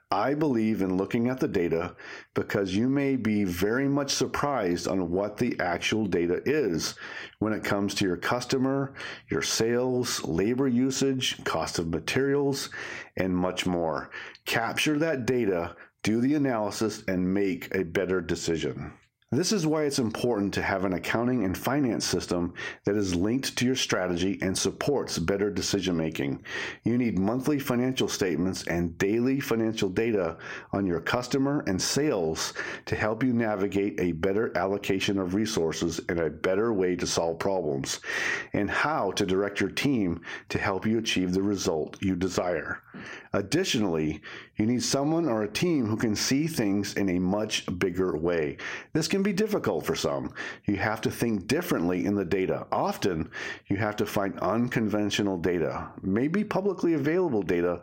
I believe in looking at the data because you may be very much surprised on what the actual data is when it comes to your customer, your sales, labor usage, cost of materials, and much more. Capture that data, do the analysis, and make a better decision. This is why it's important to have an accounting and finance system that is linked to your strategy and supports better decision making. You need monthly financial statements and daily financial data on your customer and sales to help you navigate a better allocation of resources and a better way to solve problems, and how to direct your team to help you achieve the result you desire. Additionally, you need someone or a team who can see things in a much bigger way. This can be difficult for some. You have to think differently in the data. Often, you have to find unconventional data, maybe publicly available data,